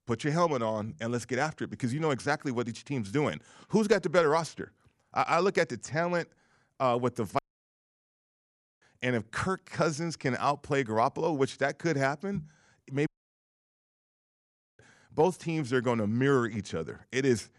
Put your helmet on and let's get after it because you know exactly what each team's doing. Who's got the better roster? I look at the talent uh, with the Vikings and if Kirk Cousins can outplay Garoppolo, which that could happen, maybe both teams are going to mirror each other. It is,